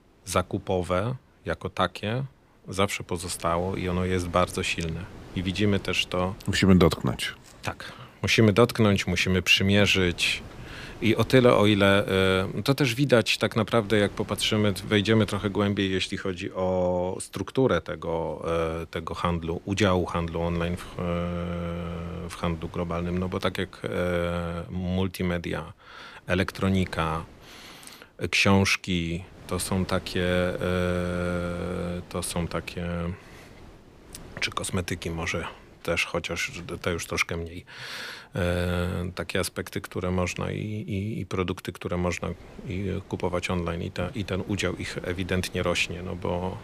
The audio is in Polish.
zakupowe jako takie, Zawsze pozostało i ono jest bardzo silne. I widzimy też to. Musimy dotknąć. Tak. Musimy dotknąć, musimy przymierzyć i o tyle, o ile to też widać, tak naprawdę, jak popatrzymy, wejdziemy trochę głębiej, jeśli chodzi o strukturę tego, tego handlu, udziału handlu online w, w handlu globalnym, no bo tak jak multimedia, elektronika, książki. To są takie to są takie, czy kosmetyki może też, chociaż to już troszkę mniej. Takie aspekty, które można i, i, i produkty, które można i kupować online i, ta, i ten udział ich ewidentnie rośnie, no bo,